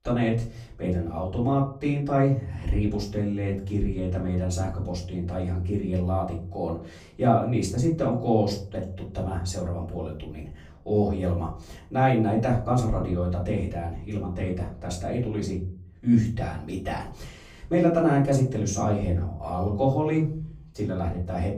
meidän automaattiin tai riipustelleet kirjeitä meidän sähköpostiin tai ihan kirjelaatikkoon ja niistä sitten on koostettu tämä seuraavan puolen tunnin ohjelma. Näin näitä kansanradioita tehdään ilman teitä. Tästä ei tulisi yhtään mitään. Meillä tänään käsittelyssä aiheena on alkoholi. Sillä lähdetään